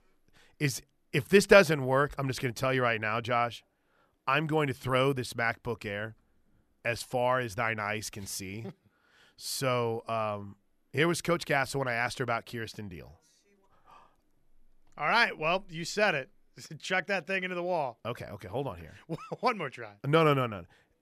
is if this doesn't work, I'm just going to tell you right now, Josh, I'm going to throw this MacBook Air as far as thine eyes can see. so um, here was Coach Castle when I asked her about Kirsten Deal. All right. Well, you said it. Chuck that thing into the wall. Okay. Okay. Hold on here. One more try. No, no, no, no. Uh,